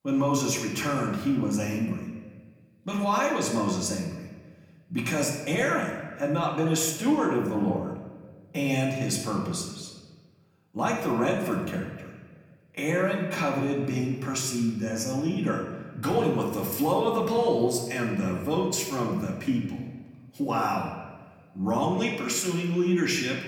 When Moses returned, he was angry. But why was Moses angry? Because Aaron had not been a steward of the Lord and his purposes. Like the Redford character, Aaron coveted being perceived as a leader, going with the flow of the polls and the votes from the people. Wow. Wrongly pursuing leadership